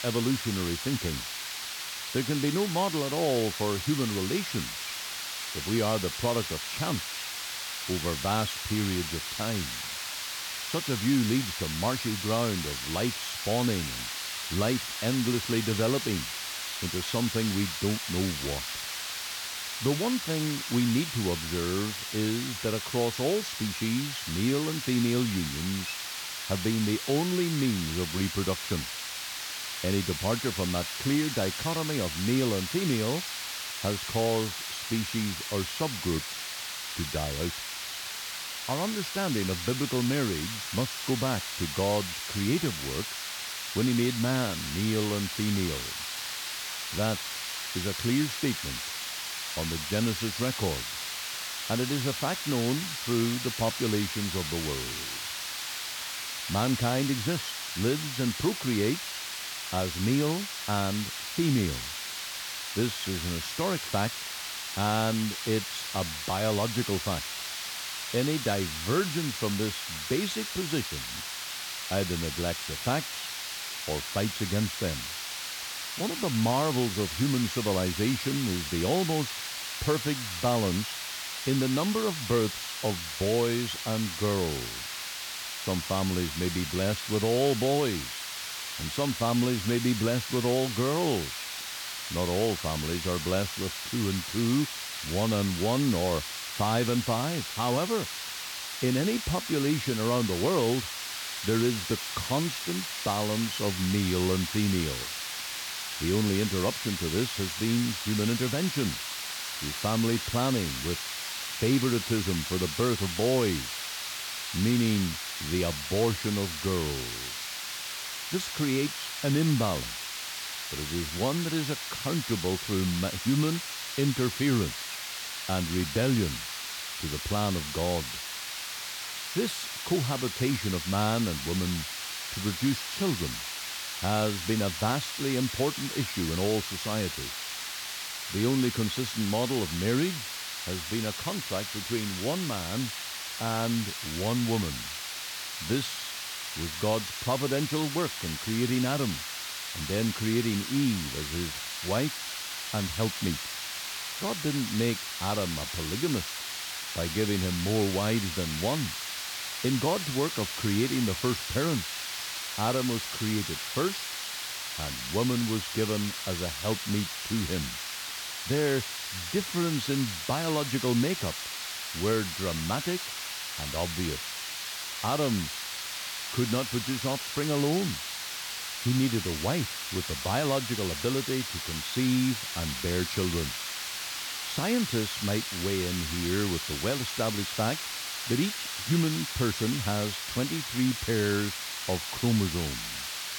evolutionary thinking. There can be no model at all for human relations if we are the product of chance over vast periods of time. Such a view leads to marshy ground of life spawning and life endlessly developing into something we don't know what. The one thing we need to observe is that across all species, male and female unions have been the only means of reproduction. Any departure from that clear dichotomy of male and female has caused species or subgroups to die out. Our understanding of biblical marriage must go back to God's creative work when he made man male and female. That is a clear statement on the Genesis record, and it is a fact known through the populations of the world. Mankind exists, lives, and procreates. As male and female. This is an historic fact and it's a biological fact. Any divergence from this basic position either neglects the facts or fights against them. One of the marvels of human civilization is the almost perfect balance in the number of births of boys and girls. Some families may be blessed with all boys. And some families may be blessed with all girls. Not all families are blessed with two and two, one and one, or five and five. However, in any population around the world, there is the constant balance of male and female. The only interruption to this has been human intervention through family planning with favouritism for the birth of boys, meaning the abortion of girls. This creates an imbalance but it is one that is accountable through human interference and rebellion to the plan of God. This cohabitation of man and woman to produce children has been a vastly important issue in all societies. The only consistent model of marriage has been a contract between one man and one woman. This was God's providential work in creating Adam, and then creating Eve as his wife and helpmeet. God didn't make Adam a polygamist by giving him more wives than one. In God's work of creating the first parents, Adam was created first, and woman was given as a helpmeet to him. Their difference in biological makeup were dramatic and obvious. Adam. Could not produce offspring alone. He needed a wife with the biological ability to conceive and bear children. Scientists might weigh in here with the well established fact that each human person has 23 pairs of chromosomes.